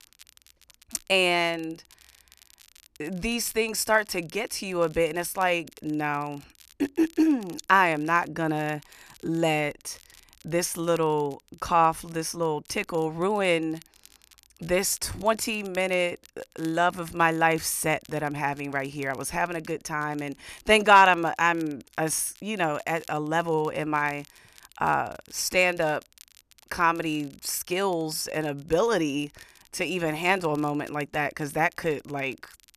and these things start to get to you a bit and it's like no. I am not gonna let this little cough, this little tickle ruin this twenty-minute love of my life set that I'm having right here. I was having a good time, and thank God I'm a, I'm a, you know at a level in my uh, stand-up comedy skills and ability to even handle a moment like that because that could like